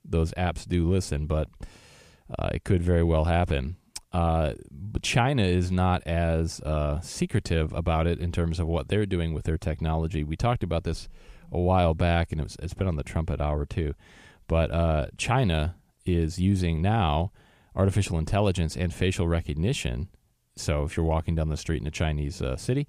those apps do listen but uh, it could very well happen uh, China is not as uh, secretive about it in terms of what they're doing with their technology. We talked about this a while back, and it was, it's been on the trumpet hour, too. But uh, China is using now artificial intelligence and facial recognition. So, if you're walking down the street in a Chinese uh, city,